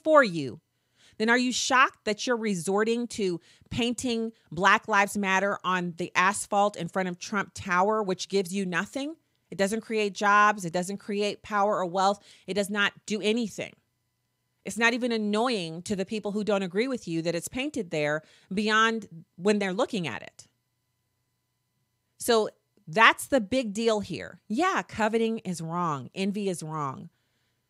for you. Then are you shocked that you're resorting to painting Black Lives Matter on the asphalt in front of Trump Tower which gives you nothing? It doesn't create jobs, it doesn't create power or wealth. It does not do anything. It's not even annoying to the people who don't agree with you that it's painted there beyond when they're looking at it. So that's the big deal here. Yeah, coveting is wrong, envy is wrong,